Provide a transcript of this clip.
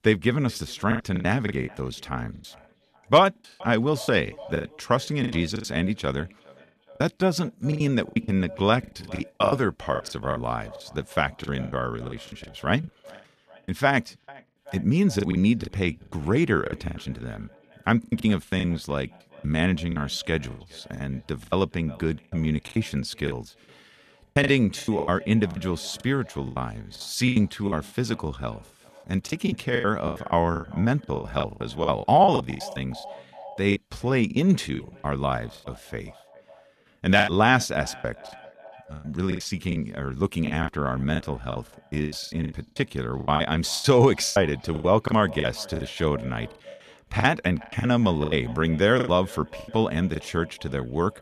they've given us the strength to navigate those times. But I will say that trusting in Jesus and each other. That doesn't mean that we can neglect the other parts of our lives that factor into our relationships, right? In fact, it means that we need to pay greater attention to them. I'm thinking of things like managing our schedules and developing good communication skills, tending to our individual spiritual lives, seeing to our physical health and taking care of our mental health as well. All of these things, they play into our lives of faith. And that last aspect, really seeking or looking after our mental health, is in particular why I'm so excited to welcome our guests to the show tonight. Pat and Kenna Millay bring their love for people and the church to their work